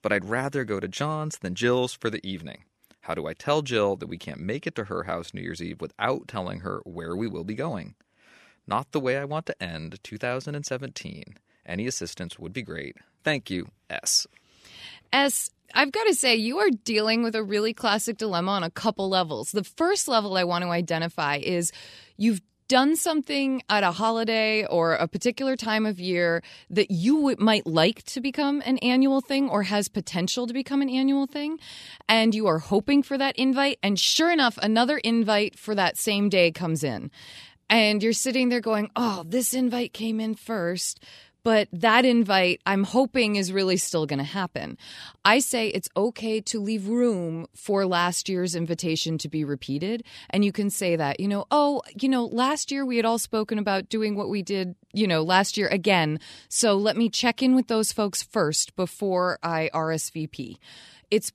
but I'd rather go to John's than Jill's for the evening. How do I tell Jill that we can't make it to her house New Year's Eve without telling her where we will be going? Not the way I want to end 2017. Any assistance would be great. Thank you, S. S. I've got to say, you are dealing with a really classic dilemma on a couple levels. The first level I want to identify is you've done something at a holiday or a particular time of year that you might like to become an annual thing or has potential to become an annual thing. And you are hoping for that invite. And sure enough, another invite for that same day comes in. And you're sitting there going, oh, this invite came in first. But that invite, I'm hoping, is really still going to happen. I say it's okay to leave room for last year's invitation to be repeated. And you can say that, you know, oh, you know, last year we had all spoken about doing what we did, you know, last year again. So let me check in with those folks first before I RSVP. It's